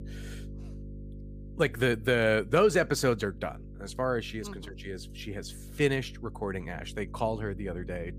Like the the those episodes are done. As far as she is concerned, mm-hmm. she has she has finished recording Ash. They called her the other day